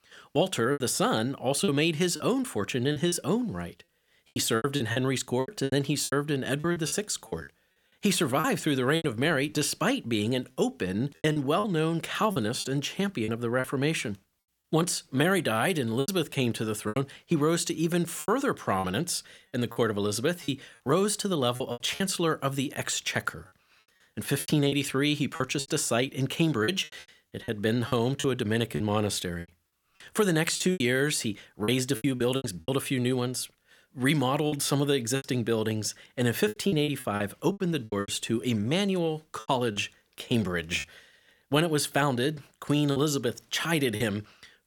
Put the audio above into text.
walter the son also made his own fortune in his own right he served in henry's court and then he served in edward the sixth court he survived through the reign of mary despite being an open and well known calvinist and champion of the reformation. once mary died and elizabeth came to the throne he rose to even further prominence in the court of elizabeth he rose to the level of chancellor of the exchequer in fifteen eighty three he purchased a site in cambridge. It had been home to a Dominican monastery. For the next two years, he raised a few buildings, built a few new ones, remodeled some of the existing buildings, and in 1585 opened the doors to Emmanuel College, Cambridge. When it was founded, Queen Elizabeth chided him